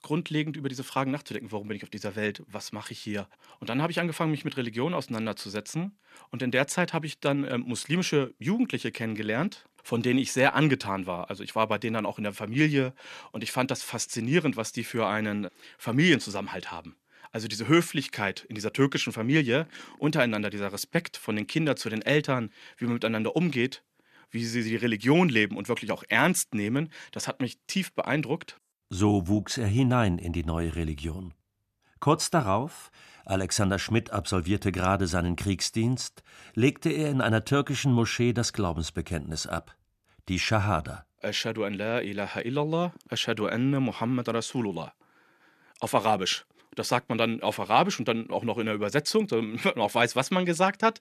grundlegend über diese Fragen nachzudenken. Warum bin ich auf dieser Welt? Was mache ich hier? Und dann habe ich angefangen, mich mit Religion auseinanderzusetzen. Und in der Zeit habe ich dann muslimische Jugendliche kennengelernt, von denen ich sehr angetan war. Also ich war bei denen dann auch in der Familie. Und ich fand das faszinierend, was die für einen Familienzusammenhalt haben. Also, diese Höflichkeit in dieser türkischen Familie untereinander, dieser Respekt von den Kindern zu den Eltern, wie man miteinander umgeht, wie sie die Religion leben und wirklich auch ernst nehmen, das hat mich tief beeindruckt. So wuchs er hinein in die neue Religion. Kurz darauf, Alexander Schmidt absolvierte gerade seinen Kriegsdienst, legte er in einer türkischen Moschee das Glaubensbekenntnis ab: die Schahada. Auf Arabisch. Das sagt man dann auf Arabisch und dann auch noch in der Übersetzung, dann man auch weiß, was man gesagt hat.